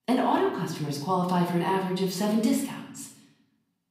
and auto customers qualify for an average of seven discounts.